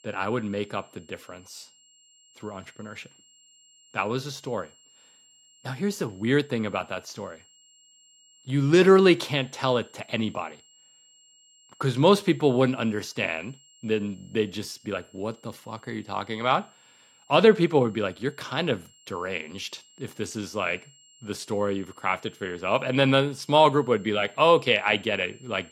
that I would make up the difference through entrepreneurship. That was a story. Now, here's the weird thing about that story. You literally can't tell it to anybody because most people wouldn't understand. Then they'd just be like, What the fuck are you talking about? Other people would be like, You're kind of deranged if this is like the story you've crafted for yourself. And then the small group would be like, oh, Okay, I get it.